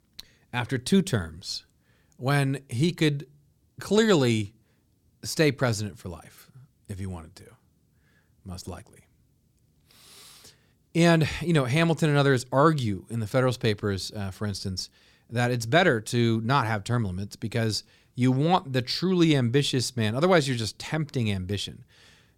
after two terms when he could clearly stay president for life if he wanted to, most likely. And you know Hamilton and others argue in the Federalist Papers, uh, for instance, that it's better to not have term limits because you want the truly ambitious man. Otherwise, you're just tempting ambition.